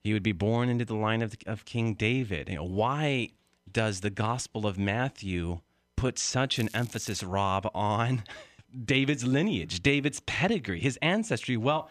He would be born into the line of, the, of King David. You know, why does the Gospel of Matthew put such an emphasis, Rob, on David's lineage, David's pedigree, his ancestry? Well,